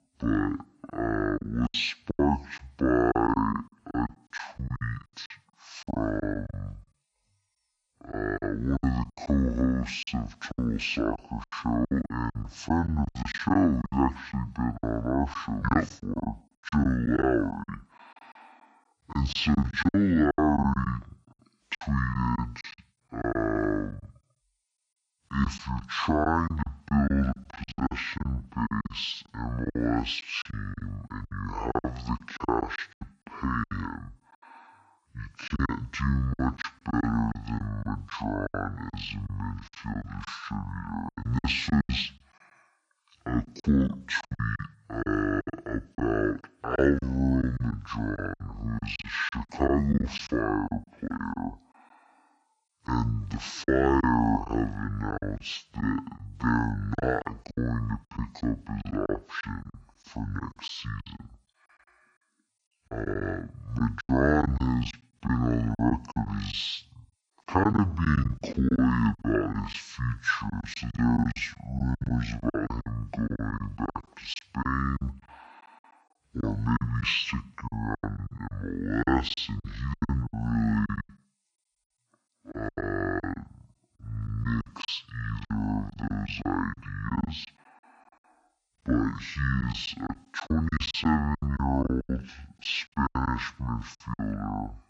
but, uh, was sparked by a tweet from, uh, one of the co hosts of Total Soccer Show and friend of the show. He's actually been on our show yep. before, Joe Lowry. And so Joe Lowry tweeted uh, if you're trying to build a possession based MLS team and you have the cash to pay him, you can't do much better than Madron as a midfield distributor. And this was a quote tweet uh, about Alvaro Madron, who is a Chicago Fire player. And the Fire have announced that they're not going to pick up his option for next season. Uh, Madron has been on the record as kind of being coy about his future. So there's rumors about him going back to Spain or maybe sticking around in MLS, and he didn't really uh, nix either of those ideas. But he is a 27 year old Spanish midfielder.